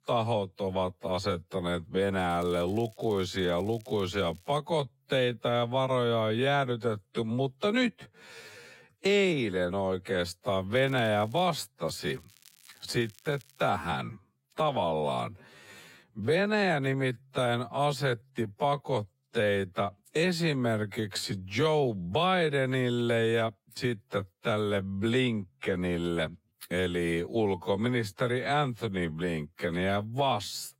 tahot ovat asettaneet Venäjälle lukuisia lukuisia pakotteita ja varoja on jäädytetty. Mutta nyt eilen oikeastaan Venäjä vastasi sitten tähän. Tavallaan Venäjä nimittäin asetti pakotteita esimerkiksi Joe Bidenille ja sitten tälle Blinkenille eli ulkoministeri Anthony Blinkenia